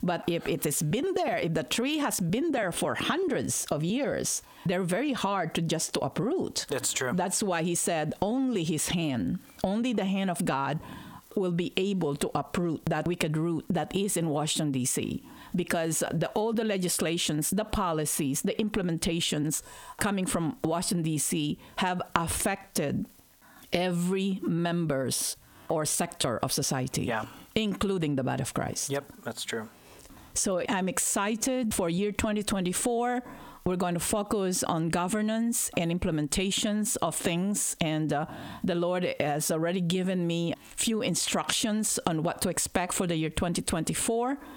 But if, if it has been there, if the tree has been there for hundreds of years, they're very hard to just to uproot. That's true. That's why he said only his hand, only the hand of God, will be able to uproot that wicked root that is in Washington D.C. Because the, all the legislations, the policies, the implementations coming from Washington D.C. have affected every member's. Or sector of society, yeah. including the body of Christ. Yep, that's true. So I'm excited for year 2024. We're going to focus on governance and implementations of things. And uh, the Lord has already given me a few instructions on what to expect for the year 2024.